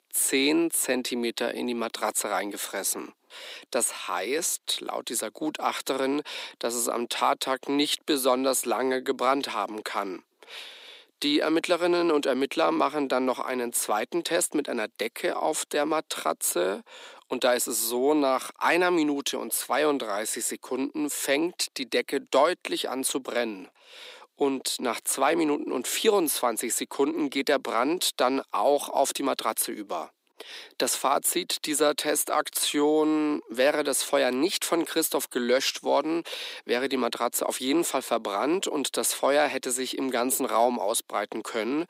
10 Zentimeter in die Matratze reingefressen. Das heißt, laut dieser Gutachterin, dass es am Tattag nicht besonders lange gebrannt haben kann. Die Ermittlerinnen und Ermittler machen dann noch einen zweiten Test mit einer Decke auf der Matratze und da ist es so, nach einer Minute und 32 Sekunden fängt die Decke deutlich an zu brennen und nach zwei Minuten und 24 Sekunden geht der Brand dann auch auf die Matratze über. Das Fazit dieser Testaktion wäre das Feuer nicht von Christoph gelöscht worden, wäre die Matratze auf jeden Fall verbrannt und das Feuer hätte sich im ganzen Raum ausbreiten können.